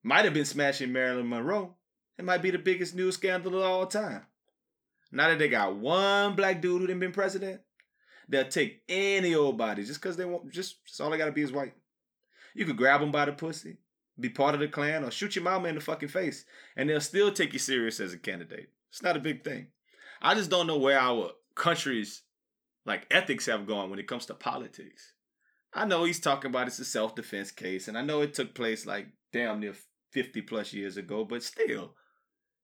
might have been smashing Marilyn Monroe, it might be the biggest news scandal of all time. Now that they got one black dude who didn't been president, they'll take any old body just because they won't, just, just all they gotta be is white. You could grab him by the pussy, be part of the clan, or shoot your mama in the fucking face, and they'll still take you serious as a candidate. It's not a big thing. I just don't know where our country's like ethics have gone when it comes to politics. I know he's talking about it's a self-defense case, and I know it took place like damn near fifty plus years ago. But still,